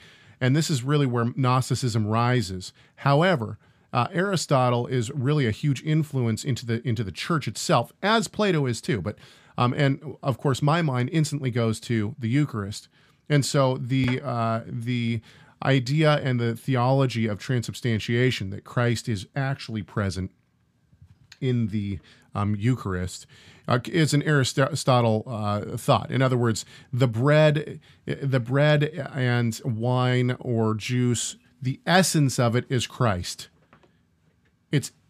and this is really where Gnosticism rises. However, uh, Aristotle is really a huge influence into the into the Church itself, as Plato is too. But um, and of course, my mind instantly goes to the Eucharist, and so the uh, the idea and the theology of transubstantiation that Christ is actually present in the um, eucharist uh, is an aristotle uh, thought. in other words, the bread, the bread and wine or juice, the essence of it is christ. Its,